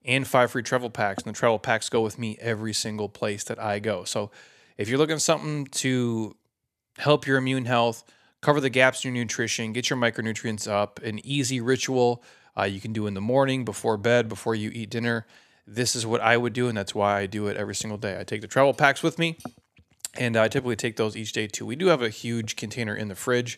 and five free travel packs and the travel packs go with me every single place that i go so if you're looking for something to help your immune health cover the gaps in your nutrition get your micronutrients up an easy ritual uh, you can do in the morning before bed before you eat dinner this is what I would do, and that's why I do it every single day. I take the travel packs with me, and I typically take those each day, too. We do have a huge container in the fridge